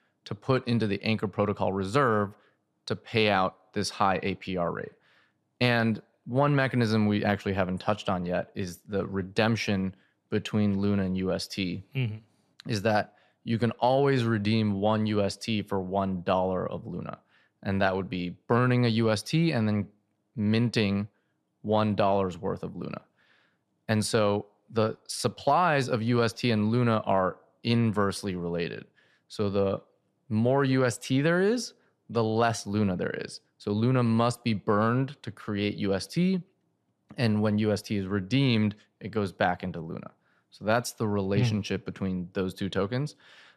to put into the anchor protocol reserve to pay out this high apr rate and one mechanism we actually haven't touched on yet is the redemption between luna and ust mm-hmm. is that you can always redeem one UST for $1 of Luna. And that would be burning a UST and then minting $1 worth of Luna. And so the supplies of UST and Luna are inversely related. So the more UST there is, the less Luna there is. So Luna must be burned to create UST. And when UST is redeemed, it goes back into Luna. So that's the relationship yeah. between those two tokens.